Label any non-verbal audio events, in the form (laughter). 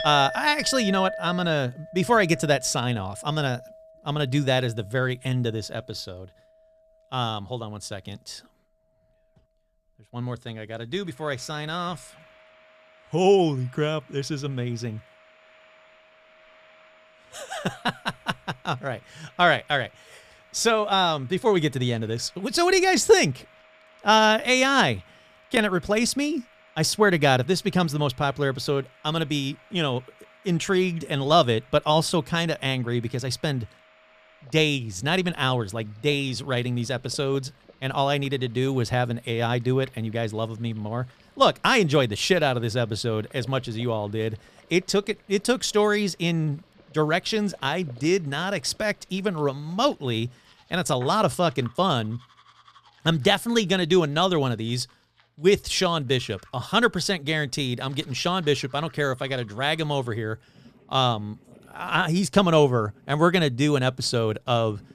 Uh, I actually, you know what? I'm gonna before I get to that sign off, I'm gonna I'm gonna do that as the very end of this episode. Um, hold on one second. There's one more thing I gotta do before I sign off. Holy crap, this is amazing. (laughs) all right, all right, all right. So, um, before we get to the end of this, so what do you guys think? Uh, AI, can it replace me? I swear to God, if this becomes the most popular episode, I'm gonna be, you know, intrigued and love it, but also kind of angry because I spend days, not even hours, like days writing these episodes. And all I needed to do was have an AI do it, and you guys love me more. Look, I enjoyed the shit out of this episode as much as you all did. It took it. It took stories in directions I did not expect even remotely, and it's a lot of fucking fun. I'm definitely gonna do another one of these with Sean Bishop, 100% guaranteed. I'm getting Sean Bishop. I don't care if I got to drag him over here. Um, I, he's coming over, and we're gonna do an episode of